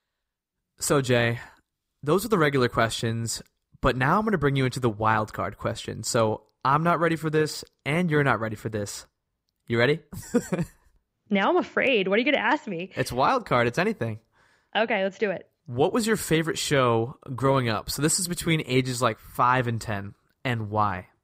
So, Jay, those are the regular questions, but now I'm going to bring you into the wild card question. So, I'm not ready for this, and you're not ready for this. You ready? now I'm afraid. What are you going to ask me? It's wild card, it's anything. Okay, let's do it. What was your favorite show growing up? So, this is between ages like five and 10, and why?